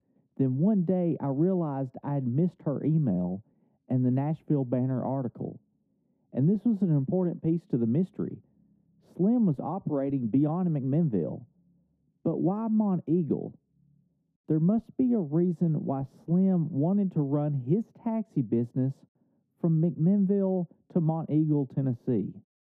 Then one day, I realized I had missed her email and the Nashville Banner article. And this was an important piece to the mystery. Slim was operating beyond McMinnville. But why Mon Eagle? There must be a reason why Slim wanted to run his taxi business... From McMinnville to Monteagle, Tennessee.